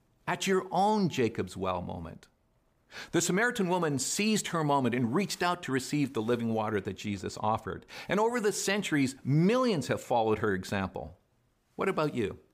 at your own Jacob's Well moment. The Samaritan woman seized her moment and reached out to receive the living water that Jesus offered. And over the centuries, millions have followed her example. What about you?